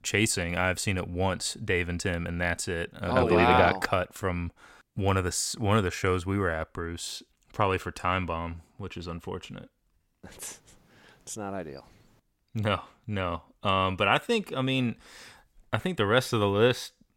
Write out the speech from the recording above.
chasing. I've seen it once, Dave and Tim, and that's it. Uh, oh, I believe wow. it got cut from one of the one of the shows we were at, Bruce, probably for Time Bomb, which is unfortunate. It's it's not ideal. No, no. Um, but I think I mean I think the rest of the list.